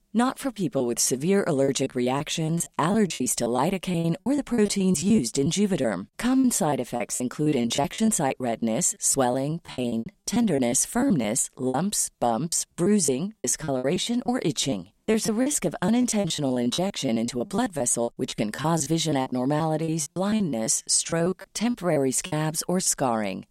Not for people with severe allergic reactions, allergies to lidocaine or the proteins used in Juvederm. Common side effects include injection site redness, swelling, pain, tenderness, firmness, lumps, bumps, bruising, discoloration or itching. There's a risk of unintentional injection into a blood vessel, which can cause vision abnormalities, blindness, stroke, temporary scabs or scarring.